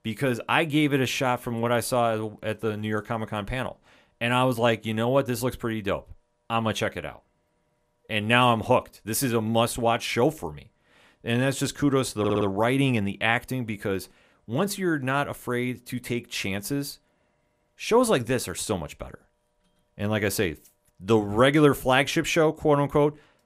because I gave it a shot from what I saw at the New York Comic Con panel. And I was like, you know what? This looks pretty dope. I'm going to check it out. And now I'm hooked. This is a must watch show for me. And that's just kudos to the writing and the acting because once you're not afraid to take chances, shows like this are so much better. And like I say, the regular flagship show, quote unquote,